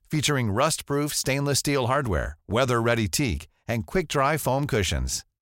featuring rust-proof stainless steel hardware, weather-ready teak, and quick-dry foam cushions.